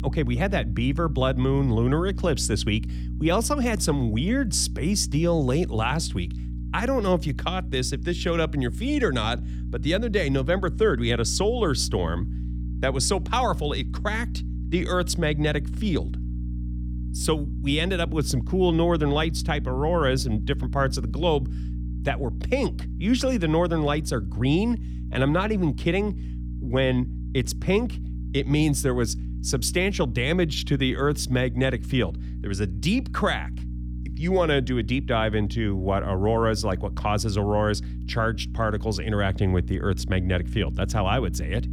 Okay, we had that Beaver Blood Moon lunar eclipse this week. We also had some weird space deal late last week. I don't know if you caught this, if this showed up in your feed or not, but the other day, November 3rd, we had a solar storm that was so powerful it cracked the earth's magnetic field. So we ended up with some cool northern lights type auroras in different parts of the globe that were pink. Usually the northern lights are green, and I'm not even kidding, when it's pink, it means there was substantial damage to the earth's magnetic field. There was a deep crack. If you want to do a deep dive into what auroras, like what causes auroras, charged particles interacting with the earth's magnetic field. That's how I would say it.